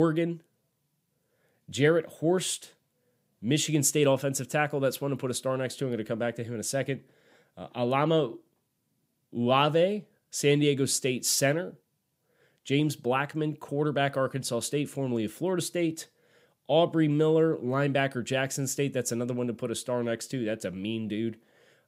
Jarrett Horst, Michigan State offensive tackle. That's one to put a star next to. I'm going to come back to him in a second. Uh, Alamo Uave, San Diego State center. James Blackman, quarterback, Arkansas State, formerly of Florida State. Aubrey Miller, linebacker, Jackson State. That's another one to put a star next to. That's a mean dude.